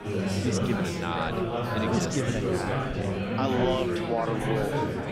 At least give it a nod. It At exists. Least give it a nod. Yeah, I yeah. loved Waterworld.